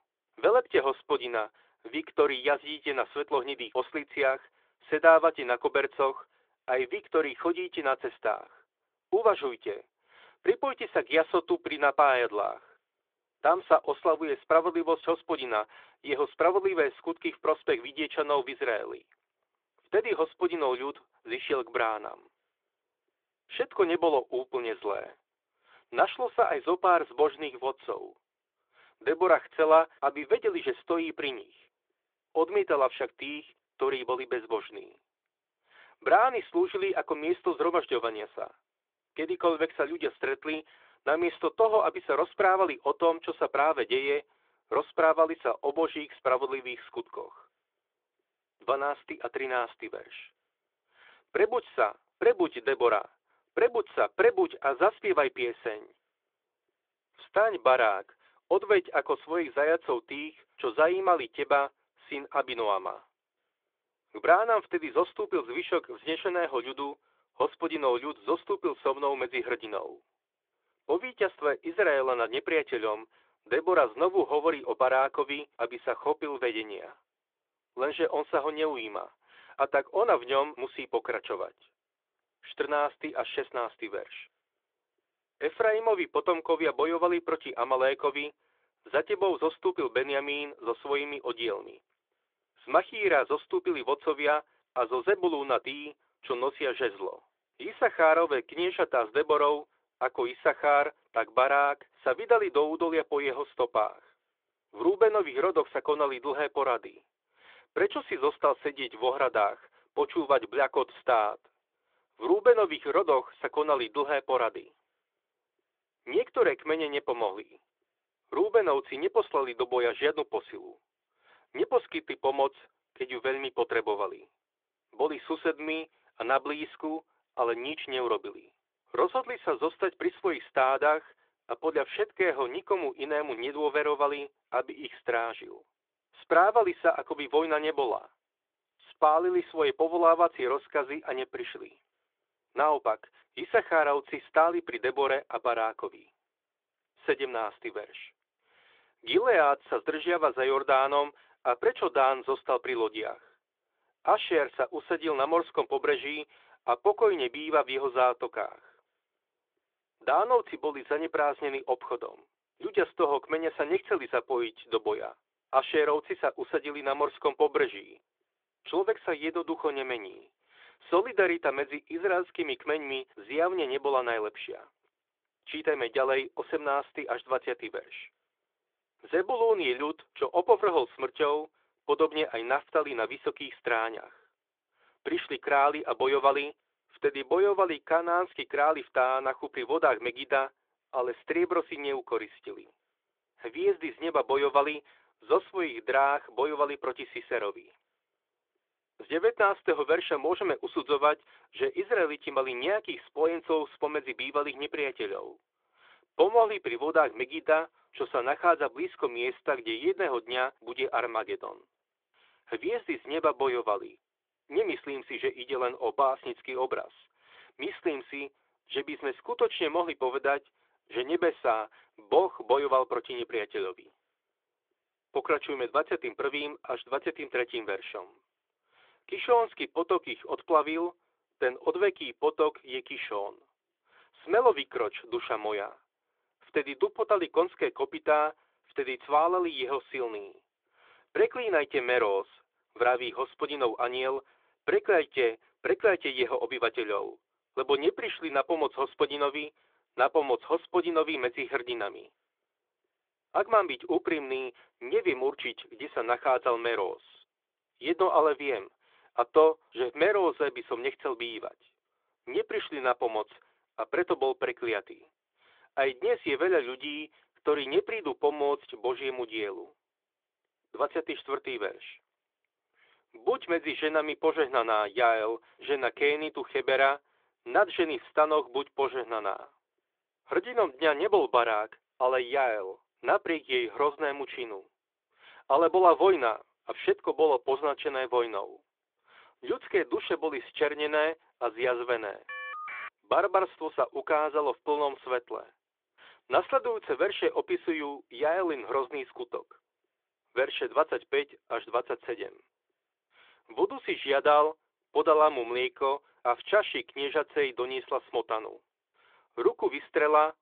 Velepte, hospodina, vy, ktorí jazdíte na svetlohnidých osliciach, sedávate na kobercoch, aj vy, ktorí chodíte na cestách. Uvažujte. Pripojte sa k jasotu pri napájadlách. Tam sa oslavuje spravodlivosť hospodina, jeho spravodlivé skutky v prospech vidiečanov v Izraeli. Vtedy hospodinov ľud zišiel k bránam. Všetko nebolo úplne zlé. Našlo sa aj zo pár zbožných vodcov. Debora chcela, aby vedeli, že stojí pri nich. Odmietala však tých, ktorí boli bezbožní. Brány slúžili ako miesto zhromažďovania sa, kedykoľvek sa ľudia stretli, namiesto toho, aby sa rozprávali o tom, čo sa práve deje, rozprávali sa o Božích spravodlivých skutkoch. 12. a 13. verš Prebuď sa, prebuď, Debora, prebuď sa, prebuď a zaspievaj pieseň. Vstaň, barák, odveď ako svojich zajacov tých, čo zajímali teba, syn Abinoama. K bránam vtedy zostúpil zvyšok vznešeného ľudu, hospodinov ľud zostúpil so mnou medzi hrdinou. Po víťazstve Izraela nad nepriateľom, Debora znovu hovorí o Barákovi, aby sa chopil vedenia. Lenže on sa ho neujíma a tak ona v ňom musí pokračovať. 14. a 16. verš Efraimovi potomkovia bojovali proti Amalékovi, za tebou zostúpil Benjamín so svojimi odielmi. Z Machíra zostúpili vocovia a zo Zebulu na tí, čo nosia žezlo. Isachárove kniežatá z Deborov, ako Isachár, tak Barák sa vydali do údolia po jeho stopách. V Rúbenových rodoch sa konali dlhé porady. Prečo si zostal sedieť v hradách, počúvať bľakot stát? V Rúbenových rodoch sa konali dlhé porady. Niektoré kmene nepomohli. Rúbenovci neposlali do boja žiadnu posilu, neposkytli pomoc, keď ju veľmi potrebovali. Boli susedmi, a na blízku, ale nič neurobili. Rozhodli sa zostať pri svojich stádach a podľa všetkého nikomu inému nedôverovali, aby ich strážil. Správali sa, ako by vojna nebola. Spálili svoje povolávacie rozkazy a neprišli. Naopak, Isachárovci stáli pri Debore a Barákovi. 17. verš Gileát sa zdržiava za Jordánom a prečo Dán zostal pri lodiach? Ašer sa usadil na morskom pobreží a pokojne býva v jeho zátokách. Dánovci boli zanepráznení obchodom. Ľudia z toho kmeňa sa nechceli zapojiť do boja. Ašerovci sa usadili na morskom pobreží. Človek sa jednoducho nemení. Solidarita medzi izraelskými kmeňmi zjavne nebola najlepšia. Čítajme ďalej 18. až 20. verš. Zebulón je ľud, čo opovrhol smrťou, podobne aj naftali na vysokých stráňach. Prišli králi a bojovali, vtedy bojovali kanánsky králi v Tánachu pri vodách Megida, ale striebro si neukoristili. Hviezdy z neba bojovali, zo svojich dráh bojovali proti Siserovi. Z 19. verša môžeme usudzovať, že Izraeliti mali nejakých spojencov spomedzi bývalých nepriateľov. Pomohli pri vodách Megida, čo sa nachádza blízko miesta, kde jedného dňa bude Armagedon. Hviezdy z neba bojovali. Nemyslím si, že ide len o básnický obraz. Myslím si, že by sme skutočne mohli povedať, že nebe sa Boh bojoval proti nepriateľovi. Pokračujme 21. až 23. veršom. Kišónsky potok ich odplavil, ten odveký potok je Kišón. Smelový vykroč, duša moja. Vtedy dupotali konské kopytá, vtedy cválali jeho silný. Preklínajte Meróz, vraví hospodinov aniel, preklajte, preklajte jeho obyvateľov, lebo neprišli na pomoc hospodinovi, na pomoc hospodinovi medzi hrdinami. Ak mám byť úprimný, neviem určiť, kde sa nachádzal Meróz. Jedno ale viem, a to, že v Meróze by som nechcel bývať. Neprišli na pomoc a preto bol prekliatý. Aj dnes je veľa ľudí, ktorí neprídu pomôcť božiemu dielu. 24. verš. Buď medzi ženami požehnaná, Jael, žena na tu Chebera, nad ženy v stanoch buď požehnaná. Hrdinom dňa nebol barák, ale Jael, napriek jej hroznému činu. Ale bola vojna a všetko bolo poznačené vojnou. Ľudské duše boli zčernené a zjazvené. Barbarstvo sa ukázalo v plnom svetle. Nasledujúce verše opisujú Jaelin hrozný skutok verše 25 až 27. Vodu si žiadal, podala mu mlieko a v čaši kniežacej doniesla smotanu. Ruku vystrela,